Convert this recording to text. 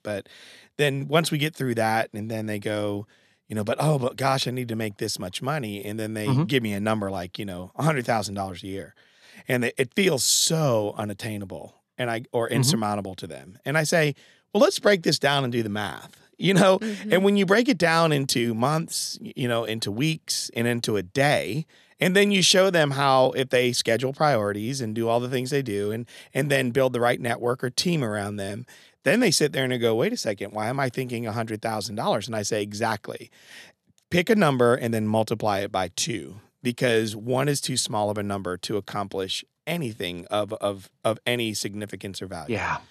but then once we get through that and then they go you know but oh but gosh i need to make this much money and then they mm-hmm. give me a number like you know $100000 a year and it, it feels so unattainable and i or mm-hmm. insurmountable to them and i say well, let's break this down and do the math. You know, mm-hmm. and when you break it down into months, you know, into weeks and into a day, and then you show them how if they schedule priorities and do all the things they do and and then build the right network or team around them, then they sit there and they go, "Wait a second, why am I thinking $100,000?" and I say, "Exactly. Pick a number and then multiply it by 2 because one is too small of a number to accomplish anything of of of any significance or value yeah